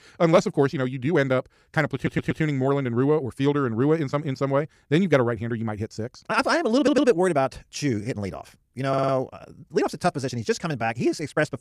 unless of course you know you do end up kind of platooning Moreland and Rua or fielder and Rua in some in some way then you've got a right-hander you might hit six i, I, I am a little bit worried about chu hitting late off you know, uh, leadoff's a tough position. he's just coming back. he has expressed